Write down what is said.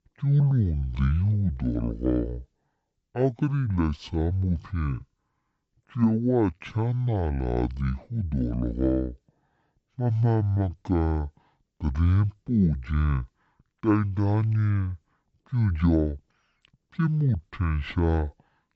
ကျူးလွန်သေးဟုထော်လောအကြရိလိုက်စားမှုဖြင့်ကြွယ်ဝချမ်းသာလာသည်ဟုထော်လောမှမတ်မကန်တရင်ပုတ်ခြင်းတိုင်တားခြင်းပြုသောပြစ်မှုထင်ရှာ